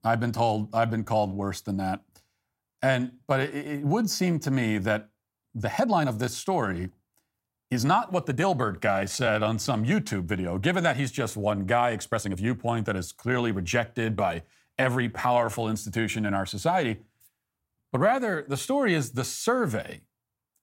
i've been told i've been called worse than that and but it, it would seem to me that the headline of this story is not what the dilbert guy said on some youtube video given that he's just one guy expressing a viewpoint that is clearly rejected by every powerful institution in our society but rather the story is the survey